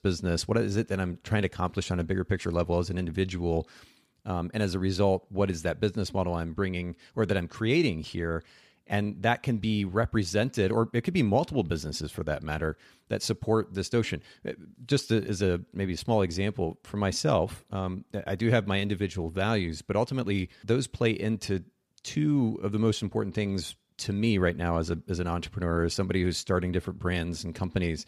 business what is it that i'm trying to accomplish on a bigger picture level as an individual um, and as a result what is that business model i'm bringing or that i'm creating here and that can be represented, or it could be multiple businesses for that matter that support this notion. Just as a maybe a small example for myself, um, I do have my individual values, but ultimately those play into two of the most important things to me right now as a, as an entrepreneur, as somebody who's starting different brands and companies,